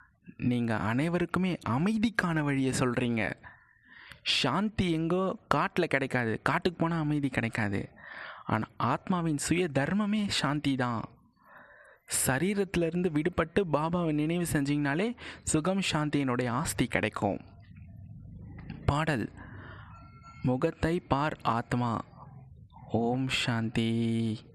நீங்கள் அனைவருக்குமே அமைதிக்கான வழியை சொல்கிறீங்க சாந்தி எங்கோ காட்டில் கிடைக்காது காட்டுக்கு போனால் அமைதி கிடைக்காது ஆனால் ஆத்மாவின் சுய தர்மமே சாந்தி தான் சரீரத்திலேருந்து விடுபட்டு பாபாவை நினைவு செஞ்சிங்கனாலே சுகம் சாந்தியினுடைய ஆஸ்தி கிடைக்கும் பாடல் முகத்தை பார் ஆத்மா ஓம் சாந்தி